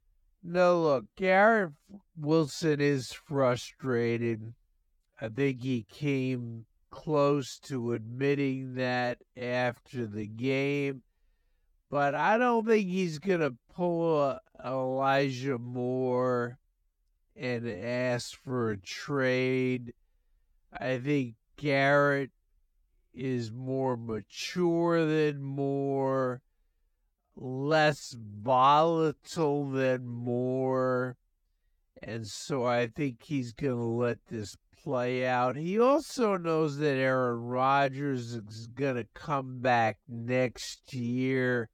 No, look, Garrett Wilson is frustrated. I think he came close to admitting that after the game. But I don't think he's going to pull a Elijah Moore. And ask for a trade. I think Garrett is more mature than more, less volatile than more, And so I think he's going to let this play out. He also knows that Aaron Rodgers is going to come back next year,